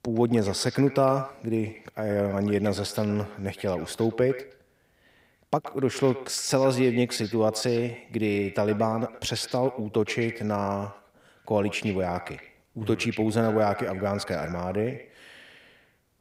původně zaseknutá, kdy ani jedna ze stran nechtěla ustoupit. Pak došlo zcela k zjevně k situaci, kdy Talibán přestal útočit na koaliční vojáky. Útočí pouze na vojáky afgánské armády.